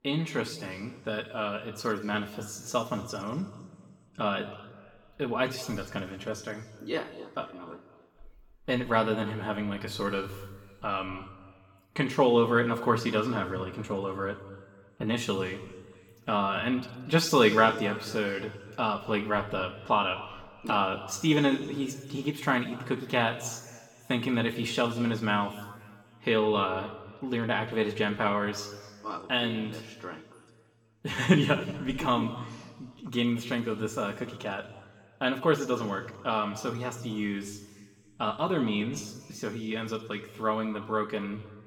interesting that uh, it sort of manifests itself on its own uh, it, it, well, i just think that's kind of interesting yeah yeah definitely uh, and rather than him having like a sort of um control over it and of course he doesn't have really control over it initially uh and just to like wrap the episode up like wrap the plot up uh yeah. stephen is he's he keeps trying to eat the cookie cats thinking that if he shoves them in his mouth he'll uh learn to activate his gem powers and their strength yeah become gaining the strength of this uh, cookie cat and of course it doesn't work um so he has to use uh, other means so he ends up like throwing the broken